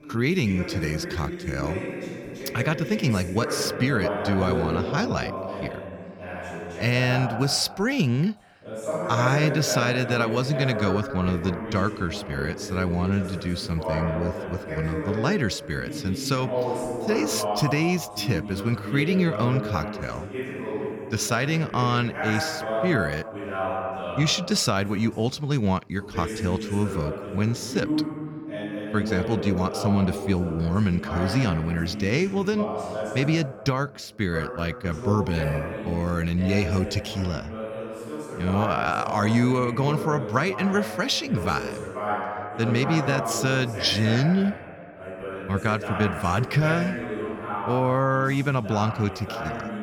creating today's cocktail i got to thinking like what spirit do i want to highlight here and with spring i decided that i wasn't going to go with one of the darker spirits that i wanted to do something with with one of the lighter spirits and so today's today's tip is when creating your own cocktail deciding on a spirit you should decide what you ultimately want your cocktail to evoke when sipped for example, do you want someone to feel warm and cozy on a winter's day? Well, then maybe a dark spirit like a bourbon or an añejo tequila. You know, uh, are you going for a bright and refreshing vibe? Then maybe that's a gin or god forbid vodka or even a blanco tequila.